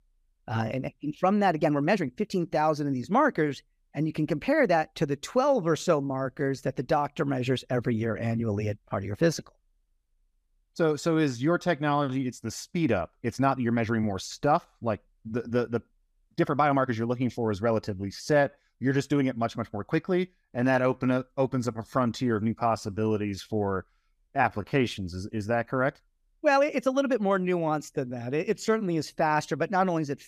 Uh, and from that, again, we're measuring 15,000 of these markers. And you can compare that to the 12 or so markers that the doctor measures every year annually at part of your physical. So, so is your technology, it's the speed up. It's not that you're measuring more stuff. like the, the the different biomarkers you're looking for is relatively set. You're just doing it much, much more quickly, and that open up opens up a frontier of new possibilities for applications. Is is that correct? Well, it, it's a little bit more nuanced than that. It, it certainly is faster, but not only is it